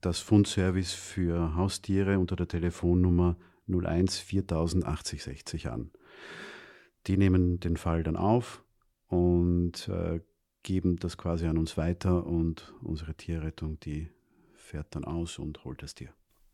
das Fundservice für Haustiere unter der Telefonnummer 01-408060 an. Die nehmen den Fall dann auf und äh, geben das quasi an uns weiter, und unsere Tierrettung, die fährt dann aus und holt das Tier.